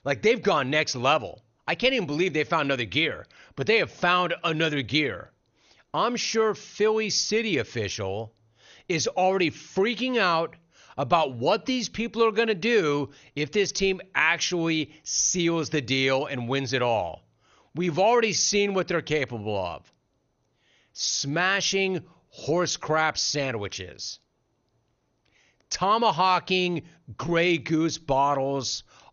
Like they've gone next level. I can't even believe they found another gear, but they have found another gear. I'm sure Philly City official is already freaking out about what these people are going to do if this team actually seals the deal and wins it all we've already seen what they're capable of smashing horse crap sandwiches tomahawking gray goose bottles